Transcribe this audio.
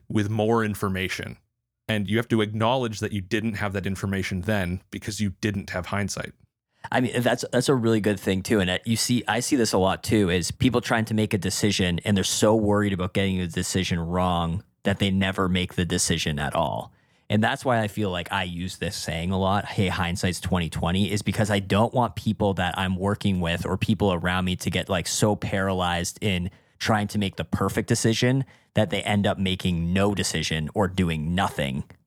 with more information and you have to acknowledge that you didn't have that information then because you didn't have hindsight. I mean that's that's a really good thing too and you see I see this a lot too is people trying to make a decision and they're so worried about getting the decision wrong that they never make the decision at all. And that's why I feel like I use this saying a lot, hey hindsight's 2020 is because I don't want people that I'm working with or people around me to get like so paralyzed in trying to make the perfect decision that they end up making no decision or doing nothing